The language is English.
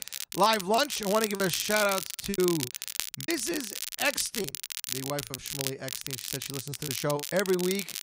live lunch i want to give a shout out to mrs ekstein the wife of Shmuley Eckstein. She said she listens to the show every week